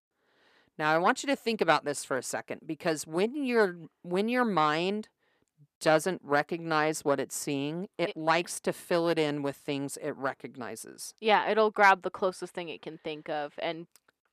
now i want you to think about this for a second because when your when your mind doesn't recognize what it's seeing it, it likes to fill it in with things it recognizes yeah it'll grab the closest thing it can think of and